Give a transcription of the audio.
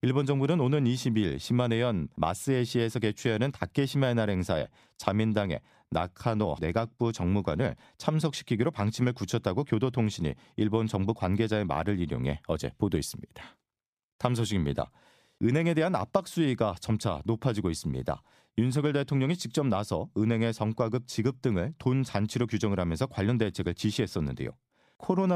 일본 정부는 오는 22일 시마네연 마스에시에서 개최하는 다케시마의 날 행사에 자민당의 나카노 내각부 정무관을 참석시키기로 방침을 굳혔다고 교도통신이 일본 정부 관계자의 말을 인용해 어제 보도했습니다. 탐소식입니다. 은행에 대한 압박 수위가 점차 높아지고 있습니다. 윤석열 대통령이 직접 나서 은행의 성과급 지급 등을 돈 잔치로 규정을 하면서 관련 대책을 지시했었는데요.